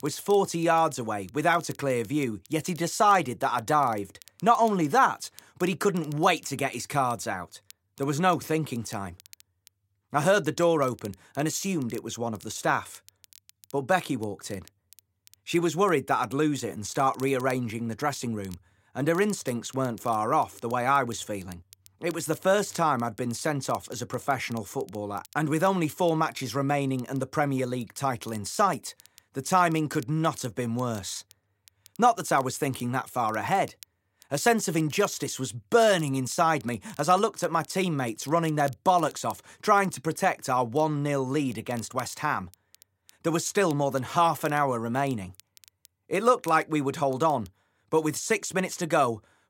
was 40 yards away without a clear view, yet he decided that i dived. not only that, but he couldn't wait to get his cards out. There was no thinking time. I heard the door open and assumed it was one of the staff. But Becky walked in. She was worried that I'd lose it and start rearranging the dressing room, and her instincts weren't far off the way I was feeling. It was the first time I'd been sent off as a professional footballer, and with only four matches remaining and the Premier League title in sight, the timing could not have been worse. Not that I was thinking that far ahead a sense of injustice was burning inside me as i looked at my teammates running their bollocks off trying to protect our 1-0 lead against west ham there was still more than half an hour remaining it looked like we would hold on but with six minutes to go